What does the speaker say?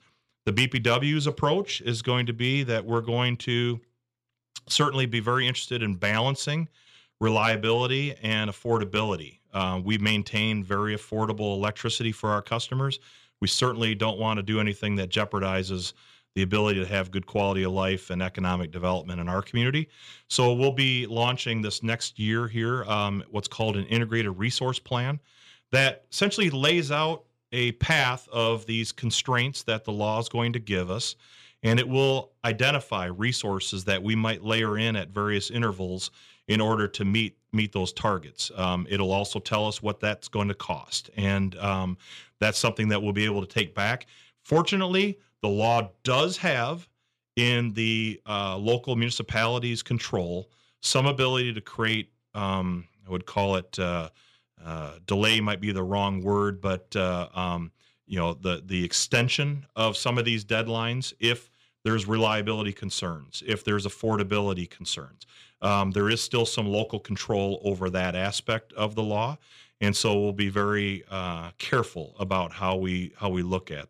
The BPW's approach is going to be that we're going to certainly be very interested in balancing reliability and affordability. Uh, we maintain very affordable electricity for our customers. We certainly don't want to do anything that jeopardizes the ability to have good quality of life and economic development in our community. So we'll be launching this next year here um, what's called an integrated resource plan that essentially lays out. A path of these constraints that the law is going to give us, and it will identify resources that we might layer in at various intervals in order to meet meet those targets. Um, it'll also tell us what that's going to cost, and um, that's something that we'll be able to take back. Fortunately, the law does have in the uh, local municipalities control some ability to create. Um, I would call it. Uh, uh, delay might be the wrong word, but uh, um, you know the the extension of some of these deadlines if there's reliability concerns, if there's affordability concerns, um, there is still some local control over that aspect of the law, and so we'll be very uh, careful about how we how we look at